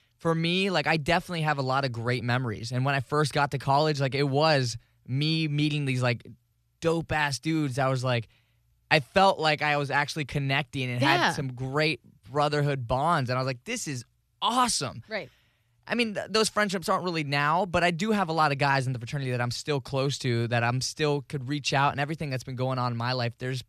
for me, like, I definitely have a lot of great memories. And when I first got to college, like, it was me meeting these, like, dope ass dudes. I was like, I felt like I was actually connecting and yeah. had some great brotherhood bonds. And I was like, this is awesome. Right. I mean, th- those friendships aren't really now, but I do have a lot of guys in the fraternity that I'm still close to that I'm still could reach out and everything that's been going on in my life. There's